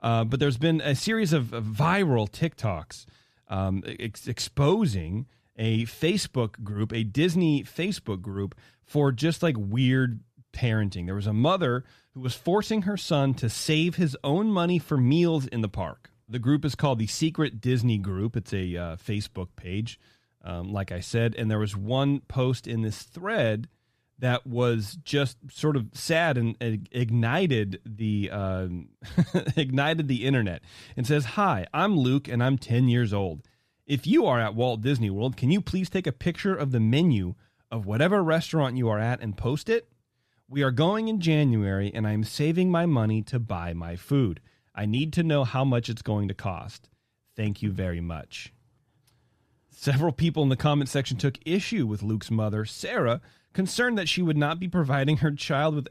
but there's been a series of viral tiktoks um, ex- exposing a facebook group a disney facebook group for just like weird parenting, there was a mother who was forcing her son to save his own money for meals in the park. The group is called the Secret Disney Group. It's a uh, Facebook page, um, like I said. And there was one post in this thread that was just sort of sad and ignited the uh, ignited the internet. And says, "Hi, I'm Luke, and I'm 10 years old. If you are at Walt Disney World, can you please take a picture of the menu?" of whatever restaurant you are at and post it. We are going in January and I'm saving my money to buy my food. I need to know how much it's going to cost. Thank you very much. Several people in the comment section took issue with Luke's mother, Sarah, concerned that she would not be providing her child with